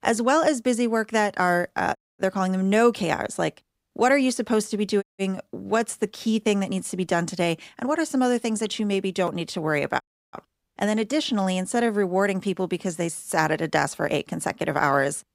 as well as busy work that are uh, they're calling them no krs like what are you supposed to be doing what's the key thing that needs to be done today and what are some other things that you maybe don't need to worry about and then additionally, instead of rewarding people because they sat at a desk for eight consecutive hours